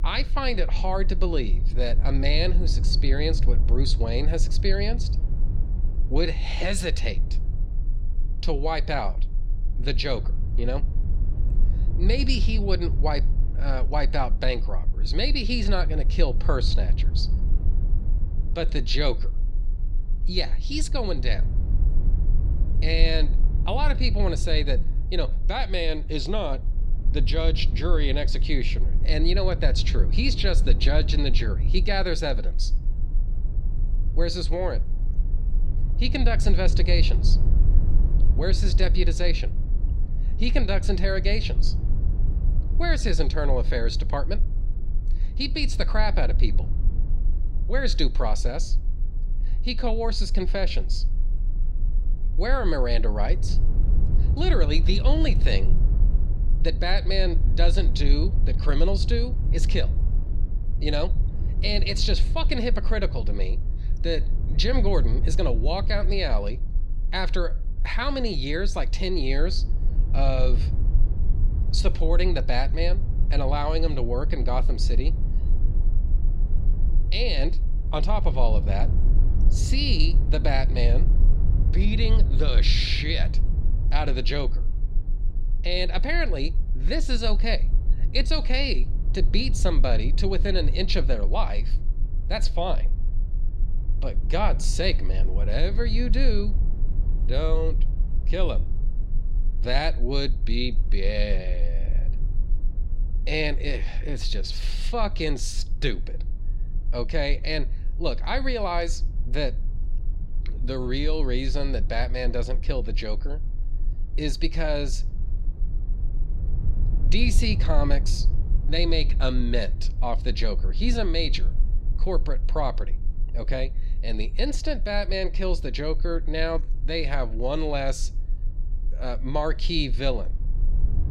I find it hard to believe that a man who's experienced what Bruce Wayne has experienced would hesitate to wipe out the Joker. You know, maybe he wouldn't wipe uh, wipe out bank robbers. Maybe he's not going to kill purse snatchers. But the Joker, yeah, he's going down. And a lot of people want to say that you know, Batman is not. The judge, jury, and executioner. And you know what? That's true. He's just the judge and the jury. He gathers evidence. Where's his warrant? He conducts investigations. Where's his deputization? He conducts interrogations. Where's his internal affairs department? He beats the crap out of people. Where's due process? He coerces confessions. Where are Miranda rights? Literally, the only thing that Batman doesn't do that, criminals do is kill. You know? And it's just fucking hypocritical to me that Jim Gordon is gonna walk out in the alley after how many years, like 10 years of supporting the Batman and allowing him to work in Gotham City. And on top of all of that, see the Batman beating the shit out of the Joker. And apparently, this is okay. It's okay to beat somebody to within an inch of their life. That's fine. But, God's sake, man, whatever you do, don't kill him. That would be bad. And it, it's just fucking stupid. Okay? And look, I realize that the real reason that Batman doesn't kill the Joker is because. DC Comics, they make a mint off the Joker. He's a major corporate property, okay? And the instant Batman kills the Joker, now they have one less uh, marquee villain